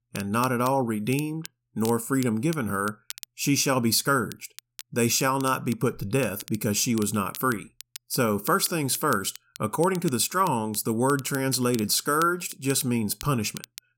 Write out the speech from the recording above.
and not at all redeemed, nor freedom given her, she shall be scourged. They shall not be put to death because she was not free. So, first things first, according to the Strongs, the word translated scourged just means punishment.